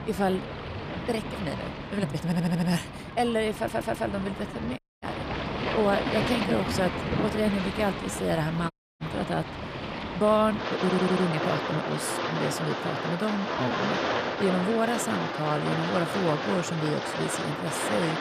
ifall det räcker för mig nu, jag vill inte veta mer eller ifall de vill veta mer. Och jag tänker också att, återigen jag brukar alltid säga det här mantrat att barn och unga pratar med oss om det som vi pratar med dem om. Det är genom våra samtal, genom våra frågor som vi också visar intresse i